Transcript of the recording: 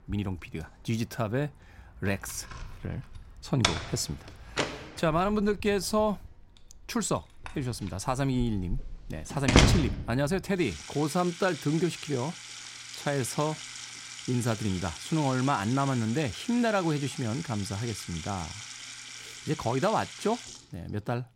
미니롱피디와 디지탑의 렉스를 선곡을 했습니다. 자 많은 분들께서 출석 해주셨습니다. 4321님, 네, 4327님. 안녕하세요, 테디. 고3 딸 등교시키려 차에서 인사드립니다. 수능 얼마 안 남았는데 힘내라고 해주시면 감사하겠습니다. 네. 이제 거의 다 왔죠? 네, 몇달